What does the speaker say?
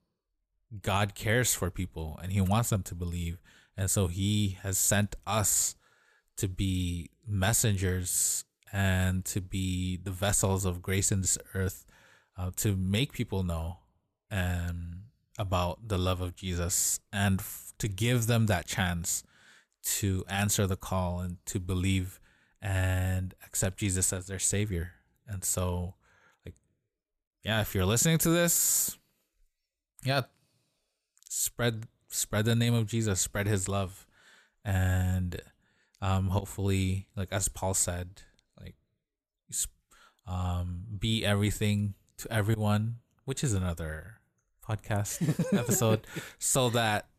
God cares for people and he wants them to believe and so he has sent us to be messengers and to be the vessels of grace in this earth uh, to make people know and um, about the love of Jesus and f- to give them that chance to answer the call and to believe and accept Jesus as their savior and so like yeah if you're listening to this yeah Spread, spread the name of Jesus. Spread His love, and um, hopefully, like as Paul said, like, um, be everything to everyone. Which is another podcast episode. So that